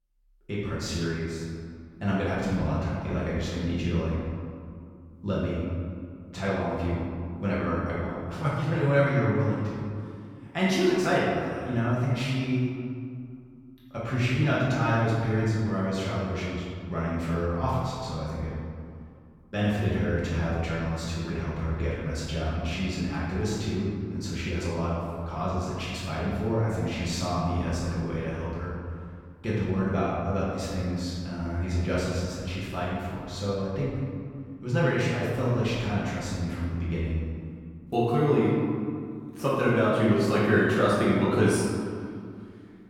eight part series and I'm gonna have to spend a lot of time with you. Like I'm just gonna need you to like let me tag along with you whenever I want. you know what I mean? Whenever you're willing to and she was excited about that. you know, i think she appreciated, you know, at the time there was periods of where i was traveling, where she was running for office. and so i think it benefited her to have a journalist who could help her get her message out. and she's an activist, too. and so she has a lot of causes that she's fighting for. i think she saw me as like a way to help her get the word about, about these things, uh, these injustices that she's fighting for. so i think it was never an issue. i felt like she kind of trusted me from the beginning. well, clearly. Something about you was like very trusting because